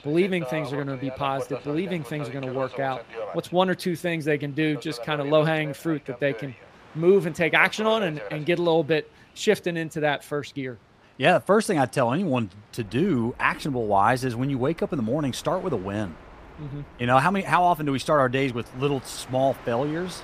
believing things are going to be positive believing things are going to work out what's one or two things they can do just kind of low hanging fruit that they can move and take action on and, and get a little bit shifting into that first gear yeah the first thing i tell anyone to do actionable wise is when you wake up in the morning start with a win Mm-hmm. You know how many how often do we start our days with little small failures